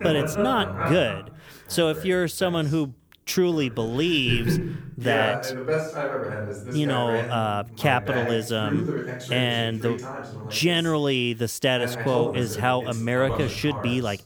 But it's not good. So if you're someone who truly believes that, you know, uh, capitalism and the generally the status quo is how America should be like